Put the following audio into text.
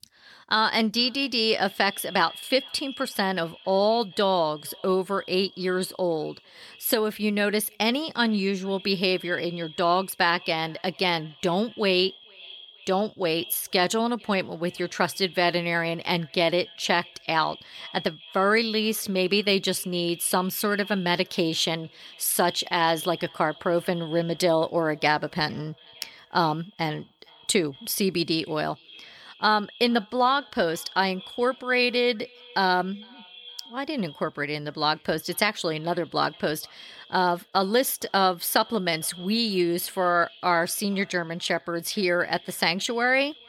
and DDD affects about fifteen percent of all dogs over eight years old. So if you notice any unusual behavior in your dog's back end, again, don't wait, don't wait. Schedule an appointment with your trusted veterinarian and get it checked out. At the very least, maybe they just need some sort of a medication, such as like a carprofen, Rimadyl, or a gabapentin um and two C B D oil. Um in the blog post I incorporated um well I didn't incorporate it in the blog post. It's actually another blog post of a list of supplements we use for our senior German shepherds here at the sanctuary.